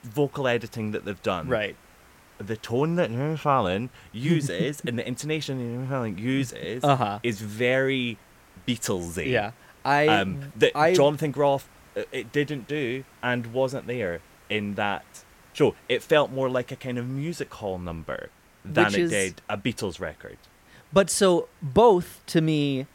vocal editing that they've done, right? The tone that Fallon uses and the intonation Fallon uses uh-huh. is very Beatlesy. Yeah, I um, that I, Jonathan Groff it didn't do and wasn't there in that show. It felt more like a kind of music hall number than it is... did a Beatles record. But so both to me